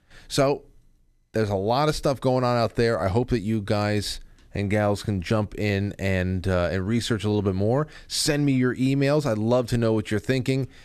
So, there's a lot of stuff going on out there. I hope that you guys... And gals can jump in and uh, and research a little bit more. Send me your emails. I'd love to know what you're thinking.